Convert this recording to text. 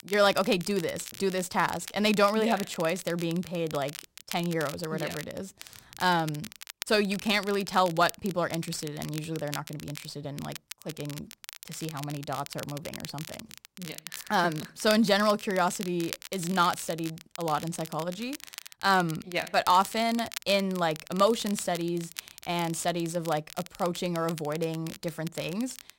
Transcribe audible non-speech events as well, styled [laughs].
you're like, "Okay, do this, do this task, and they don't really yeah. have a choice they're being paid like ten euros or whatever yeah. it is. Um, so you can't really tell what people are interested in. Usually, they're not going to be interested in like clicking to see how many dots are moving or something. Yeah. [laughs] um, so in general, curiosity is not studied a lot in psychology. Um, yeah. But often in like emotion studies and studies of like approaching or avoiding different things,